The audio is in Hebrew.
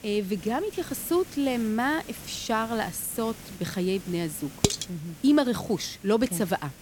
וגם התייחסות למה אפשר לעשות בחיי בני הזוג. עם הרכוש, לא בצוואה,